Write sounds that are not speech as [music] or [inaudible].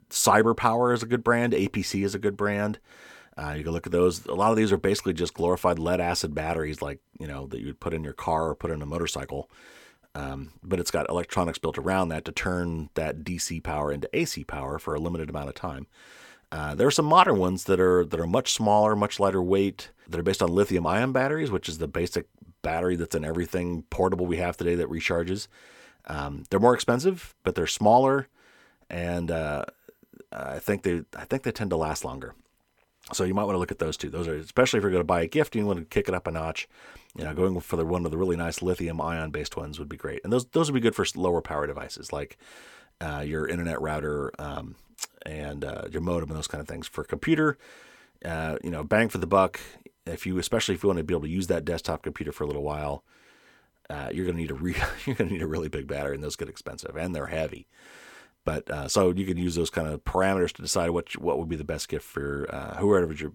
Cyber Power is a good brand, APC is a good brand. Uh, you can look at those. A lot of these are basically just glorified lead acid batteries, like, you know, that you'd put in your car or put in a motorcycle. Um, but it's got electronics built around that to turn that DC power into AC power for a limited amount of time. Uh, there are some modern ones that are that are much smaller, much lighter weight, that are based on lithium-ion batteries, which is the basic battery that's in everything portable we have today that recharges. Um, they're more expensive, but they're smaller, and uh, I think they I think they tend to last longer. So you might want to look at those two. Those are especially if you're going to buy a gift. and You want to kick it up a notch. You know, going for the one of the really nice lithium-ion based ones would be great. And those those would be good for lower power devices like uh, your internet router um, and uh, your modem and those kind of things. For a computer, uh, you know, bang for the buck. If you especially if you want to be able to use that desktop computer for a little while, uh, you're going to need a re- [laughs] you're going to need a really big battery, and those get expensive and they're heavy but uh, so you can use those kind of parameters to decide what, you, what would be the best gift for uh, whoever